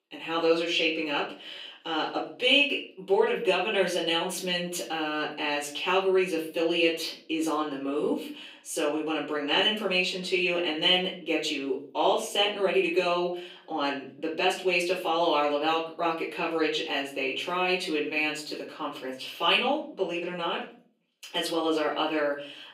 and how those are shaping up. Uh, a big Board of Governors announcement uh, as Calgary's affiliate is on the move. So, we want to bring that information to you and then get you all set and ready to go on the best ways to follow our Laval Rocket coverage as they try to advance to the conference final, believe it or not, as well as our other